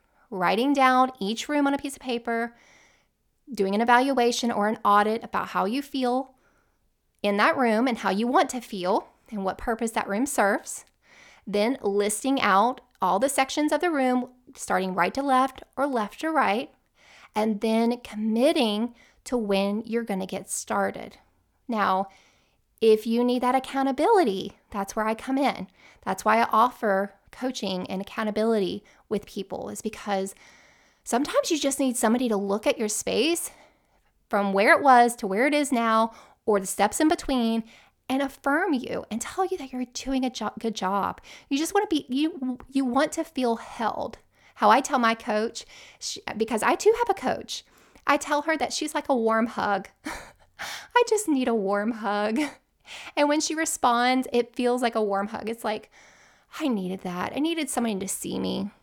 writing down each room on a piece of paper, doing an evaluation or an audit about how you feel in that room and how you want to feel and what purpose that room serves, then listing out all the sections of the room. Starting right to left or left to right, and then committing to when you're going to get started. Now, if you need that accountability, that's where I come in. That's why I offer coaching and accountability with people, is because sometimes you just need somebody to look at your space from where it was to where it is now or the steps in between and affirm you and tell you that you're doing a jo- good job. You just want to be, you, you want to feel held. How I tell my coach, she, because I too have a coach, I tell her that she's like a warm hug. I just need a warm hug, and when she responds, it feels like a warm hug. It's like I needed that. I needed someone to see me.